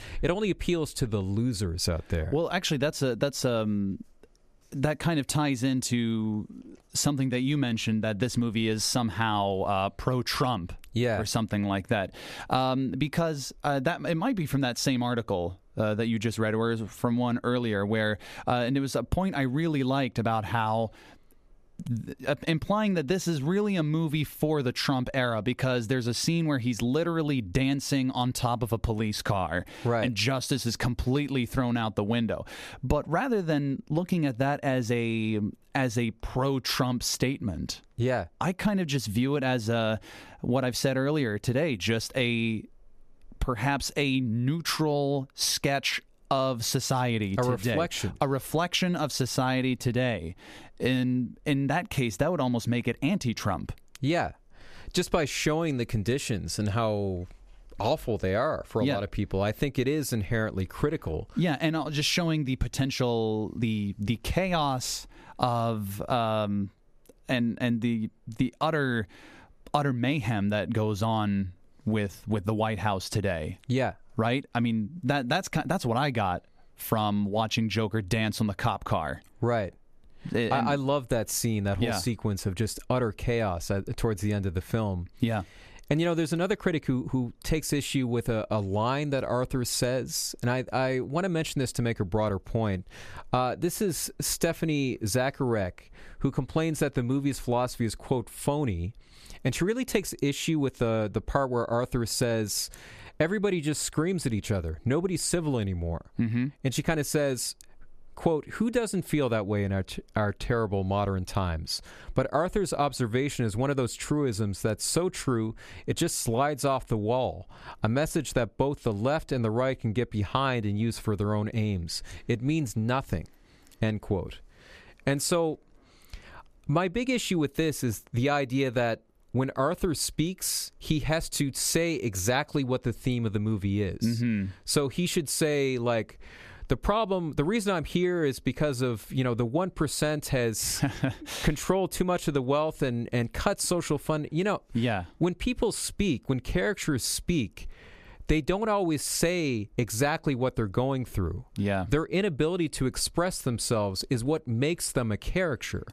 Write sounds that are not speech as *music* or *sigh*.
It only appeals to the losers out there. Well, actually, that's a that's um that kind of ties into something that you mentioned that this movie is somehow uh, pro-Trump, yes. or something like that. Um, because uh, that it might be from that same article uh, that you just read, or it was from one earlier where, uh, and it was a point I really liked about how implying that this is really a movie for the Trump era because there's a scene where he's literally dancing on top of a police car right. and justice is completely thrown out the window. But rather than looking at that as a as a pro Trump statement. Yeah, I kind of just view it as a what I've said earlier today, just a perhaps a neutral sketch of society, a today. reflection a reflection of society today in In that case, that would almost make it anti trump, yeah, just by showing the conditions and how awful they are for a yeah. lot of people. I think it is inherently critical, yeah, and I'll just showing the potential the the chaos of um and and the the utter utter mayhem that goes on with with the White House today, yeah right i mean that that's kind of, that's what I got from watching Joker dance on the cop car, right. It, I, I love that scene, that whole yeah. sequence of just utter chaos uh, towards the end of the film. Yeah, and you know, there's another critic who who takes issue with a, a line that Arthur says, and I, I want to mention this to make a broader point. Uh, this is Stephanie Zakarek, who complains that the movie's philosophy is quote phony, and she really takes issue with the uh, the part where Arthur says everybody just screams at each other, nobody's civil anymore, mm-hmm. and she kind of says. Quote, who doesn't feel that way in our, t- our terrible modern times? But Arthur's observation is one of those truisms that's so true, it just slides off the wall. A message that both the left and the right can get behind and use for their own aims. It means nothing, end quote. And so, my big issue with this is the idea that when Arthur speaks, he has to say exactly what the theme of the movie is. Mm-hmm. So, he should say, like, the problem, the reason I'm here, is because of you know the one percent has *laughs* controlled too much of the wealth and, and cut social fund. You know, yeah. When people speak, when characters speak, they don't always say exactly what they're going through. Yeah. Their inability to express themselves is what makes them a character.